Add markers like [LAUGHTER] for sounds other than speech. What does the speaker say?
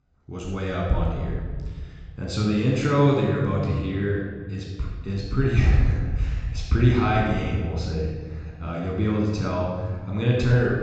was way up on here. And so, the intro that you're about to hear is pretty it's [LAUGHS] pretty high gain we'll say uh, you'll be able to tell I'm gonna turn it